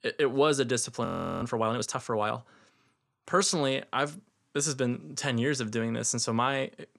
it, it was a discipline for a while and it was tough for a while personally i've this has been 10 years of doing this and so my,